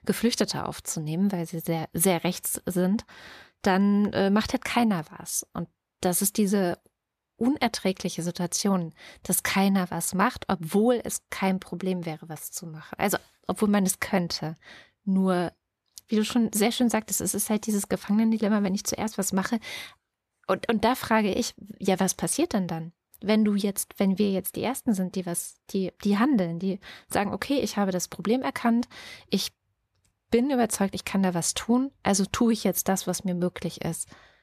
Geflüchtete aufzunehmen, weil sie sehr, sehr rechts sind, dann äh, macht halt keiner was. Und das ist diese unerträgliche Situation, dass keiner was macht, obwohl es kein Problem wäre, was zu machen. Also obwohl man es könnte. Nur, wie du schon sehr schön sagtest, es ist halt dieses Gefangenen-Dilemma, wenn ich zuerst was mache. Und, und da frage ich, ja, was passiert denn dann? wenn du jetzt wenn wir jetzt die ersten sind, die was die, die handeln, die sagen, okay, ich habe das Problem erkannt. Ich bin überzeugt, ich kann da was tun, also tue ich jetzt das, was mir möglich ist.